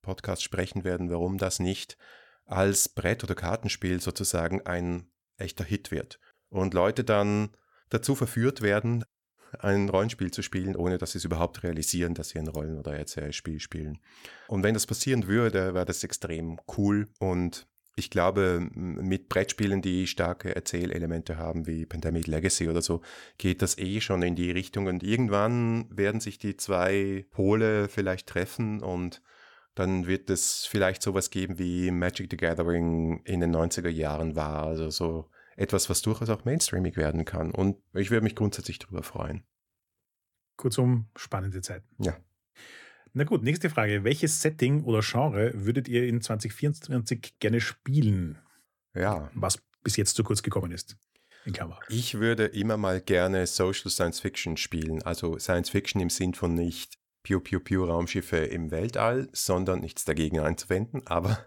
Podcast sprechen werden, warum das nicht als Brett oder Kartenspiel sozusagen ein echter Hit wird. Und Leute dann dazu verführt werden, ein Rollenspiel zu spielen, ohne dass sie es überhaupt realisieren, dass sie ein Rollen oder Erzählspiel spielen. Und wenn das passieren würde, wäre das extrem cool. Und ich glaube, mit Brettspielen, die starke Erzählelemente haben, wie Pandemic Legacy oder so, geht das eh schon in die Richtung. Und irgendwann werden sich die zwei Pole vielleicht treffen und dann wird es vielleicht sowas geben wie Magic the Gathering in den 90er Jahren war. Also so etwas, was durchaus auch mainstreamig werden kann. Und ich würde mich grundsätzlich darüber freuen. Kurzum spannende Zeit. Ja. Na gut, nächste Frage. Welches Setting oder Genre würdet ihr in 2024 gerne spielen? Ja. Was bis jetzt zu kurz gekommen ist. In ich würde immer mal gerne Social Science Fiction spielen. Also Science Fiction im Sinn von nicht. Piu Piu Raumschiffe im Weltall, sondern nichts dagegen einzuwenden. Aber